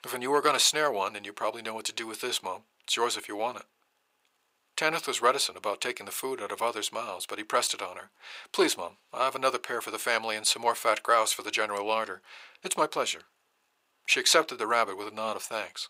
If you were going to snare one, then you probably know what to do with this, Mum. It's yours if you want it. Kenneth was reticent about taking the food out of others' mouths, but he pressed it on her. Please, mum, I have another pair for the family and some more fat grouse for the general larder. It's my pleasure. She accepted the rabbit with a nod of thanks.